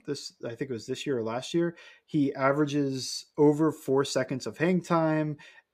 this. I think it was this year or last year. He averages over four seconds of hang time.